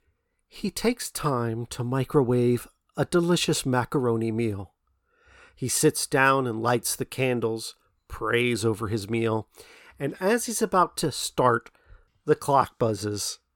he takes time to microwave a delicious macaroni meal he sits down and lights the candles prays over his meal, and as he's about to start, the clock buzzes.